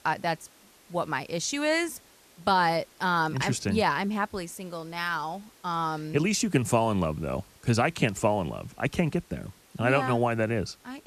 I, that's what my issue is. But um, Yeah, I'm happily single now. Um, At least you can fall in love though, because I can't fall in love. I can't get there, and yeah, I don't know why that is. I